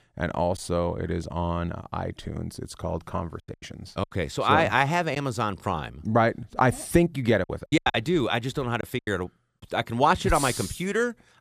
and also it is on itunes it's called conversations okay so, so I, I have amazon prime right i think you get it with it. yeah i do i just don't know how to figure it out i can watch it on my computer